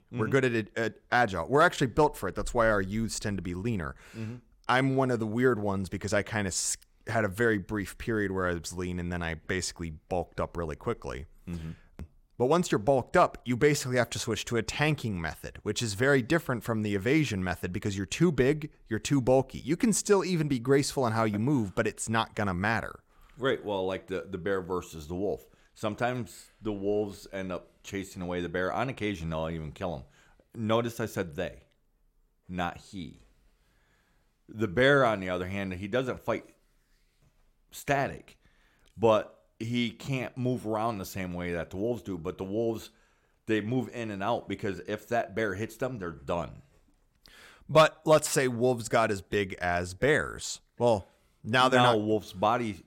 we're good at, at agile we're actually built for it that's why our youths tend to be leaner mm-hmm. i'm one of the weird ones because i kind of had a very brief period where i was lean and then i basically bulked up really quickly mm-hmm. But once you're bulked up, you basically have to switch to a tanking method, which is very different from the evasion method because you're too big, you're too bulky. You can still even be graceful in how you move, but it's not going to matter. Great. Right. Well, like the, the bear versus the wolf. Sometimes the wolves end up chasing away the bear. On occasion, they'll even kill him. Notice I said they, not he. The bear, on the other hand, he doesn't fight static, but. He can't move around the same way that the wolves do. But the wolves, they move in and out because if that bear hits them, they're done. But let's say wolves got as big as bears. Well, now they're now not- a wolf's body,